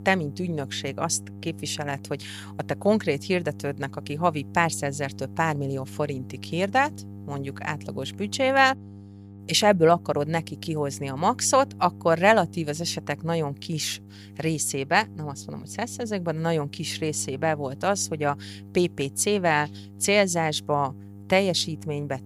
te, mint ügynökség azt képviselet, hogy a te konkrét hirdetődnek, aki havi pár százertől pár millió forintig hirdet, mondjuk átlagos bücsével, és ebből akarod neki kihozni a maxot, akkor relatív az esetek nagyon kis részébe, nem azt mondom, hogy de nagyon kis részébe volt az, hogy a PPC-vel, célzásba, Teljesítménybe,